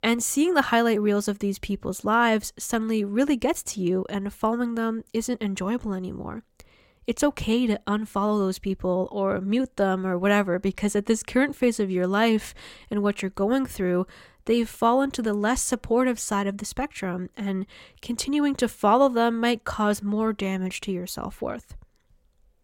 and seeing the highlight reels of these people's lives suddenly really gets to you, and following them isn't enjoyable anymore. It's okay to unfollow those people or mute them or whatever, because at this current phase of your life and what you're going through, They've fallen to the less supportive side of the spectrum, and continuing to follow them might cause more damage to your self worth.